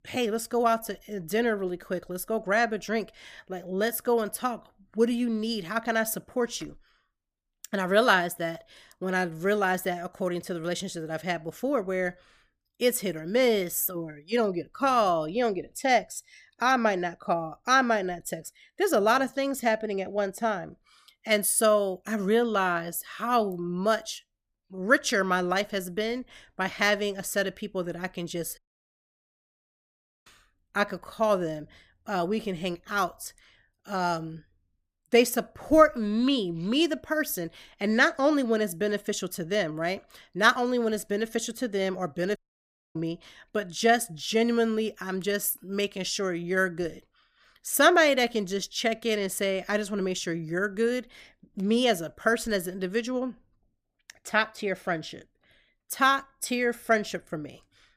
hey let's go out to dinner really quick let's go grab a drink like let's go and talk what do you need how can I support you and I realized that when I realized that according to the relationship that I've had before where it's hit or miss, or you don't get a call, you don't get a text. I might not call, I might not text. There's a lot of things happening at one time. And so I realized how much richer my life has been by having a set of people that I can just I could call them, uh, we can hang out. Um, they support me, me the person, and not only when it's beneficial to them, right? Not only when it's beneficial to them or beneficial me, but just genuinely, I'm just making sure you're good. Somebody that can just check in and say, I just want to make sure you're good. Me as a person, as an individual, top tier friendship, top tier friendship for me,